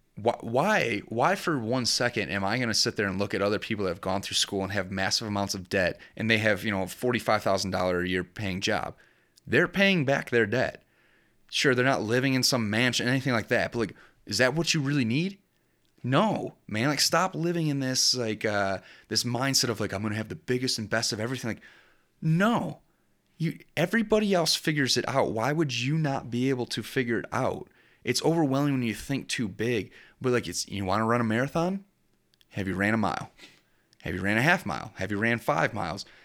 why, why, for one second am I going to sit there and look at other people that have gone through school and have massive amounts of debt, and they have, you know, forty-five thousand dollar a year paying job? They're paying back their debt. Sure, they're not living in some mansion, anything like that. But like, is that what you really need? No, man. Like, stop living in this like uh, this mindset of like I'm gonna have the biggest and best of everything. Like, no, you. Everybody else figures it out. Why would you not be able to figure it out? It's overwhelming when you think too big. But like, it's, you want to run a marathon? Have you ran a mile? Have you ran a half mile? Have you ran five miles?